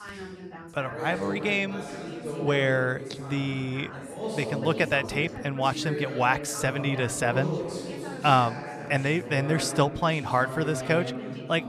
But a rivalry game where the they can look at that tape and watch them get waxed seventy to seven, and they and they're still playing hard for this coach like